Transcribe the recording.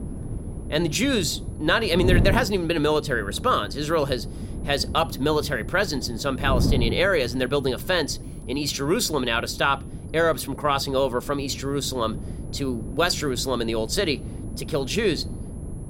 And the Jews, not, I mean, there, there hasn't even been a military response. Israel has, has upped military presence in some Palestinian areas, and they're building a fence in East Jerusalem now to stop Arabs from crossing over from East Jerusalem to West Jerusalem in the Old City to kill Jews.